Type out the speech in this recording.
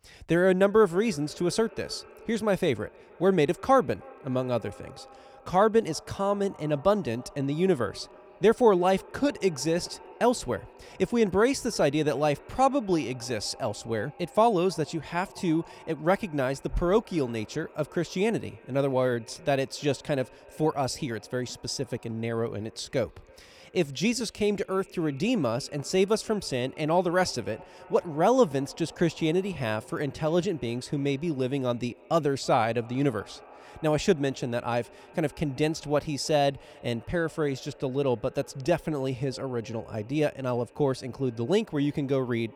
there are a number of reasons to assert this here's my favorite we're made of carbon among other things carbon is common and abundant in the universe Therefore, life could exist elsewhere. If we embrace this idea that life probably exists elsewhere, it follows that you have to recognize the parochial nature of Christianity. In other words, that it's just kind of for us here, it's very specific and narrow in its scope. If Jesus came to earth to redeem us and save us from sin and all the rest of it, what relevance does Christianity have for intelligent beings who may be living on the other side of the universe? Now I should mention that I've kind of condensed what he said and paraphrased just a little but that's definitely his original idea and I'll of course include the link where you can go read